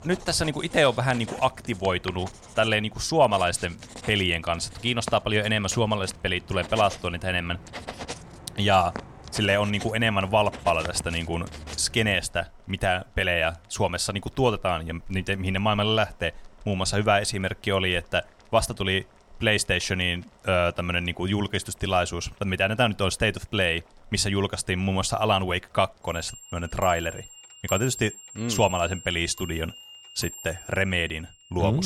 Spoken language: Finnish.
nyt tässä niinku, itse on vähän niinku, aktivoitunut tälleen, niinku, suomalaisten pelien kanssa. Kiinnostaa paljon enemmän suomalaiset pelit, tulee pelattua niitä enemmän. Ja sille on niin kuin enemmän valppaalla tästä niin kuin skeneestä, mitä pelejä Suomessa niin kuin tuotetaan ja mihin ne maailmalle lähtee. Muun muassa hyvä esimerkki oli, että vasta tuli PlayStationin ö, niin kuin julkistustilaisuus, mutta mitään, että mitä näitä nyt on State of Play, missä julkaistiin muun muassa Alan Wake 2 niin traileri, mikä on tietysti mm. suomalaisen pelistudion sitten remeidin